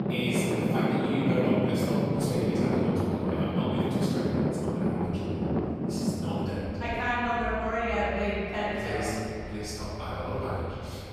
is the fact that you no longer stop persuading me to have a divorce. By the way, I'm not moving to Australia. It's not going to happen, Julia. This is not a date. I can't hold but I'm already over here. Can't you Please, tell? please stop. I have a lot of baggage.